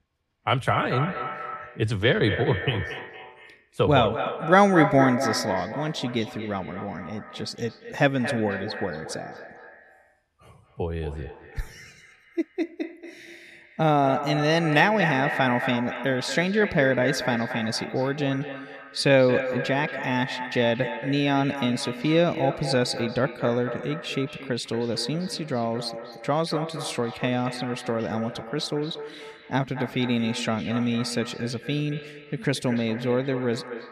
I'm trying. It's very boring. So well, what? Realm Reborn's a slog. Once you get through Realm Reborn, it just it Heaven's Ward is where it's at. Boy, is it! uh And then now we have Final Fan or Stranger of Paradise, Final Fantasy Origin so jack ash jed neon and sophia all possess a dark colored egg shaped crystal that seamlessly draws, draws them to destroy chaos and restore the elemental crystals after defeating a strong enemy such as a fiend the crystal may absorb the res-